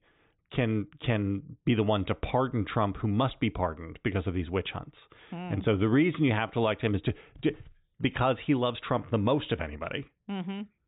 can can be the one to pardon Trump, who must be pardoned because of these witch hunts. Mm. And so the reason you have to elect him is to, to because he loves Trump the most of anybody,